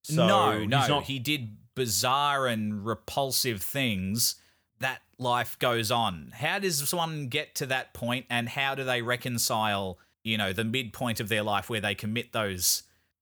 So no, he's no, not- he did bizarre and repulsive things. Life goes on. How does someone get to that point and how do they reconcile, you know, the midpoint of their life where they commit those